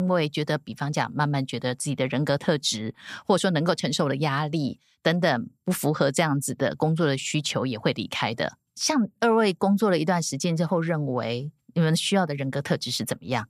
为觉得，比方讲，慢慢觉得自己的人格特质，或者说能够承受的压力等等，不符合这样子的工作的需求，也会离开的。像二位工作了一段时间之后，认为你们需要的人格特质是怎么样